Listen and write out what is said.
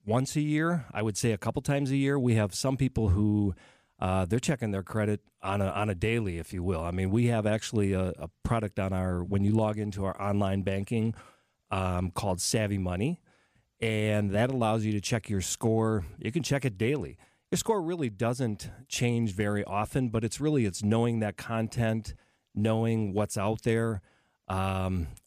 once a year. I would say a couple times a year. We have some people who. Uh, they're checking their credit on a on a daily, if you will. I mean, we have actually a, a product on our when you log into our online banking um, called Savvy Money, and that allows you to check your score. You can check it daily. Your score really doesn't change very often, but it's really it's knowing that content, knowing what's out there. Um,